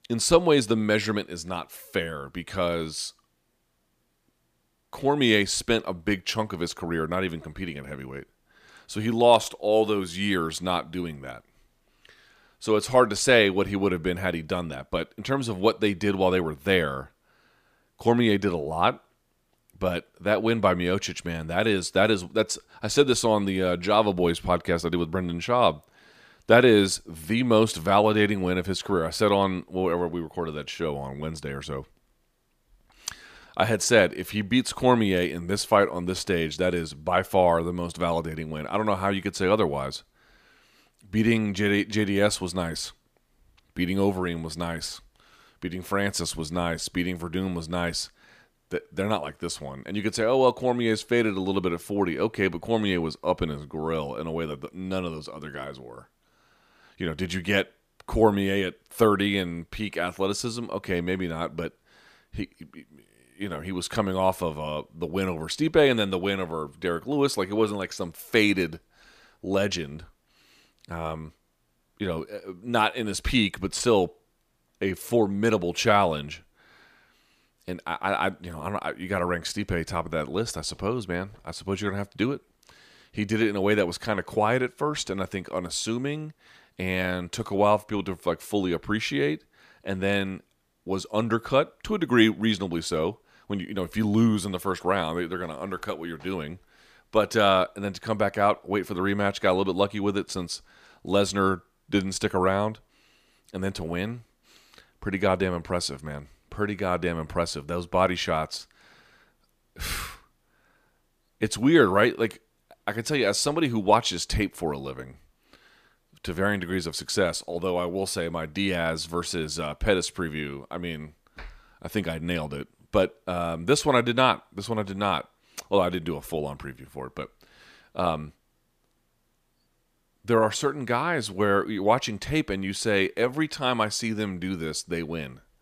in some ways the measurement is not fair because Cormier spent a big chunk of his career not even competing in heavyweight. So he lost all those years not doing that. So, it's hard to say what he would have been had he done that. But in terms of what they did while they were there, Cormier did a lot. But that win by Miocic, man, that is, that is, that's, I said this on the uh, Java Boys podcast I did with Brendan Schaub. That is the most validating win of his career. I said on wherever well, we recorded that show on Wednesday or so, I had said if he beats Cormier in this fight on this stage, that is by far the most validating win. I don't know how you could say otherwise. Beating J- JDS was nice. Beating Overeem was nice. Beating Francis was nice. Beating Verdun was nice. they're not like this one. And you could say, oh well, Cormier's faded a little bit at forty. Okay, but Cormier was up in his grill in a way that the, none of those other guys were. You know, did you get Cormier at thirty and peak athleticism? Okay, maybe not. But he, he, you know, he was coming off of uh, the win over Stipe and then the win over Derek Lewis. Like it wasn't like some faded legend. Um, you know, not in his peak, but still a formidable challenge. And I, I, you know, I I, you got to rank Stipe top of that list, I suppose, man. I suppose you're gonna have to do it. He did it in a way that was kind of quiet at first, and I think unassuming, and took a while for people to like fully appreciate. And then was undercut to a degree, reasonably so. When you you know, if you lose in the first round, they're gonna undercut what you're doing. But uh, and then to come back out, wait for the rematch. Got a little bit lucky with it since. Lesnar didn't stick around and then to win. Pretty goddamn impressive, man. Pretty goddamn impressive. Those body shots. It's weird, right? Like, I can tell you, as somebody who watches tape for a living to varying degrees of success, although I will say my Diaz versus uh, Pettis preview, I mean, I think I nailed it. But um, this one I did not. This one I did not. Although I did do a full on preview for it, but. Um, there are certain guys where you're watching tape and you say every time i see them do this they win